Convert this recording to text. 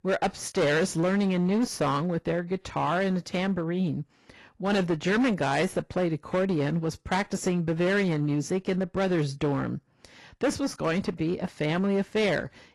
were upstairs learning a new song with their guitar and a tambourine. One of the German guys that played accordion was practicing Bavarian music in the brothers' dorm. This was going to be a family affair.